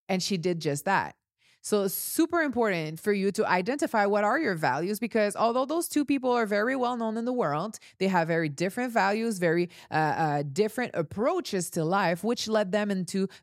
and she did just that so it's super important for you to identify what are your values because although those two people are very well known in the world they have very different values very uh, uh, different approaches to life which led them into